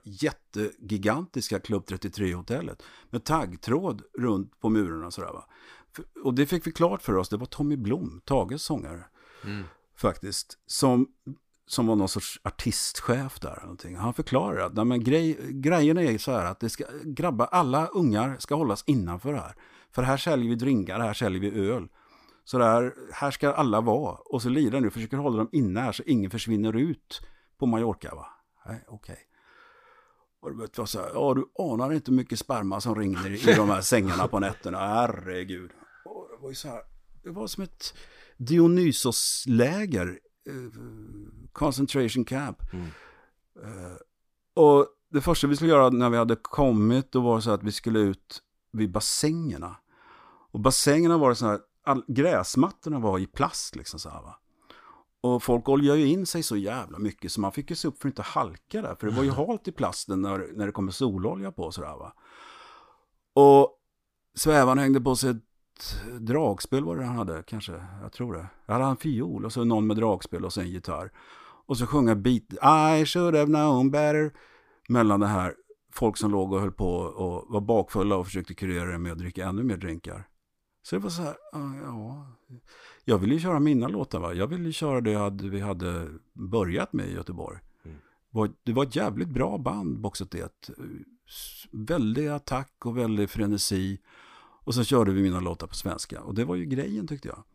jättegigantiska klubb 33-hotellet, med taggtråd runt på murarna. Och så där, va. För, och det fick vi klart för oss, det var Tommy Blom, Tages mm. faktiskt, som, som var någon sorts artistchef där. Någonting. Han förklarade att Nej, men grej, grejen är så här att det ska, grabbar, alla ungar ska hållas innanför det här. För här säljer vi drinkar, här säljer vi öl. Så där, här ska alla vara. Och så lider nu försöker hålla dem inne här så ingen försvinner ut på Mallorca va? Hey, okej. Okay. Och det var så här, ja oh, du anar inte hur mycket sperma som ringer i de här sängarna på nätterna, herregud. Och det var ju så här, det var som ett Dionysos-läger. Uh, concentration camp. Mm. Uh, och det första vi skulle göra när vi hade kommit, då var så att vi skulle ut vid bassängerna. Och bassängerna var så här, all, gräsmattorna var i plast liksom så här va. Och folk oljade ju in sig så jävla mycket så man fick ju se upp för att inte halka där. För det var ju halt i plasten när, när det kom sololja på så där va. Och svävaren hängde på sig ett dragspel var det han hade kanske. Jag tror det. Han fiol och så någon med dragspel och sen en gitarr. Och så sjunga beat. I should have known better. Mellan det här folk som låg och höll på och var bakfulla och försökte kurera det med att dricka ännu mer drinkar. Så det var så här, ja, Jag ville ju köra mina låtar, va. Jag ville ju köra det vi hade börjat med i Göteborg. Mm. Det var ett jävligt bra band, Box väldigt Väldig attack och väldigt frenesi. Och så körde vi mina låtar på svenska. Och det var ju grejen, tyckte jag.